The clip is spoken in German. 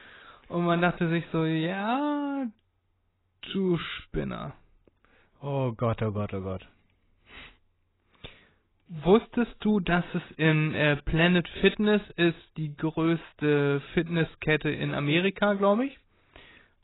Und man dachte sich so, ja, du Spinner. Oh Gott, oh Gott, oh Gott. Wusstest du, dass es in Planet Fitness ist, die größte Fitnesskette in Amerika, glaube ich?